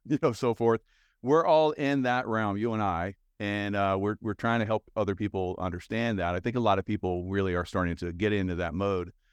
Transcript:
you know so forth. We're all in that realm, you and I, and uh, we we're, we're trying to help other people understand that. I think a lot of people really are starting to get into that mode.